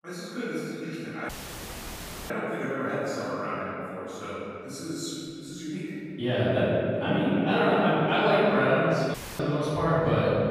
This is good. This is interesting. I don't think I've ever had a sour brown ale before. So, this is this is unique. Yeah, that I mean, I don't know. I'm I like browns for the most part, but